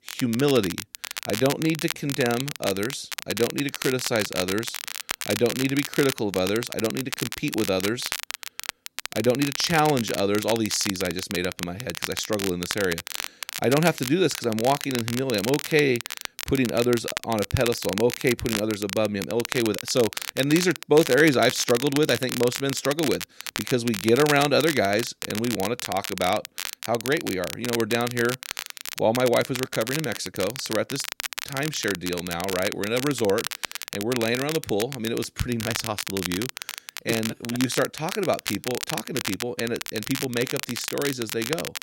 humility. I don't need to condemn others. I don't need to criticize others. I don't need to be critical of others. I don't need to compete with others. I don't need to challenge others. All these C's I just made up in my head because I struggle in this area. I don't have to do this because I'm walking in humility. I'm okay putting others on a pedestal. I'm okay putting others above me. I'm okay with. So, and these are both areas I've struggled with. I think most men struggle with because we get around other guys and we want to talk about how great we are. You know, we're down here. While my wife was recovering in Mexico, so we're at this timeshare deal now, right? We're in a resort, and we're laying around the pool. I mean, it was pretty nice hospital view. And you start talking about people, talking to people, and it, and people make up these stories as they go.